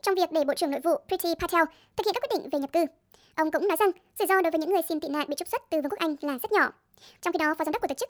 trong việc để Bộ trưởng Nội vụ Priti Patel thực hiện các quyết định về nhập cư. Ông cũng nói rằng rủi ro đối với những người xin tị nạn bị trục xuất từ Vương quốc Anh là rất nhỏ. Trong khi đó, Phó Giám đốc của Tổ chức